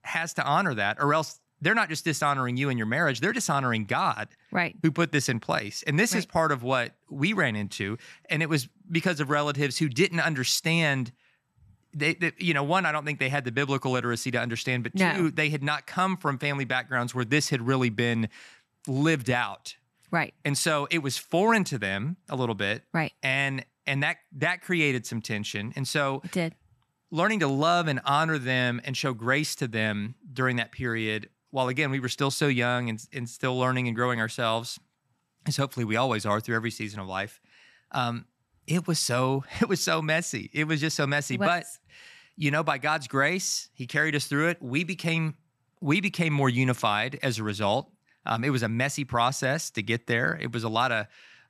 has to honor that, or else they're not just dishonoring you and your marriage; they're dishonoring God, right? Who put this in place? And this right. is part of what we ran into, and it was because of relatives who didn't understand. They, they you know, one, I don't think they had the biblical literacy to understand, but two, no. they had not come from family backgrounds where this had really been lived out, right? And so it was foreign to them a little bit, right? And and that that created some tension. And so did. learning to love and honor them and show grace to them during that period. While again, we were still so young and, and still learning and growing ourselves, as hopefully we always are through every season of life. Um, it was so, it was so messy. It was just so messy. But you know, by God's grace, he carried us through it. We became we became more unified as a result. Um, it was a messy process to get there. It was a lot of